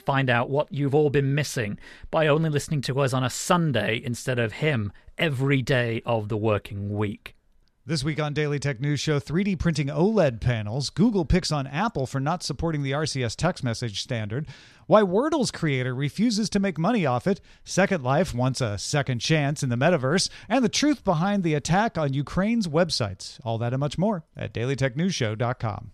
find out what you've all been missing by only listening to us on a Sunday instead of him every day of the working week. This week on Daily Tech News Show, 3D printing OLED panels, Google picks on Apple for not supporting the RCS text message standard, why Wordle's creator refuses to make money off it, Second Life wants a second chance in the metaverse, and the truth behind the attack on Ukraine's websites. All that and much more at dailytechnewsshow.com.